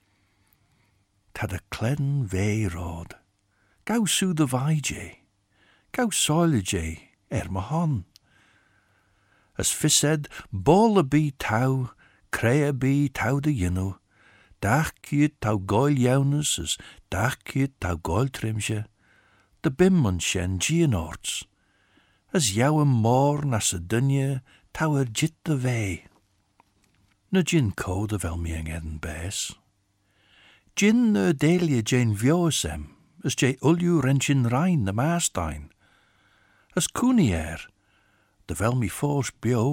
Tad a clen vei rod, gau su da vai jay, gau saile jay er ma hon. As fissed, bola bi tau, crea bi tau da yinu, dach kia tau gael yawnus, as dach kia tau gael trimse, da bim mun shen gianortz. As jouw en m'n Tower Jit de dunje, taoer de we. Nog jin de wel mijngedan bes. Jin neer Jane jin viosem, als ullu rechin rijn de mastine Als kunier, de wel force bio